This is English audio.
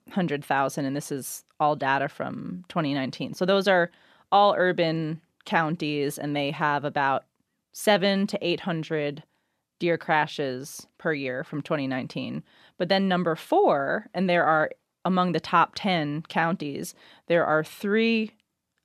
000, and this is all data from 2019 so those are all urban counties and they have about 7 to 800 deer crashes per year from 2019 but then number 4 and there are among the top 10 counties there are 3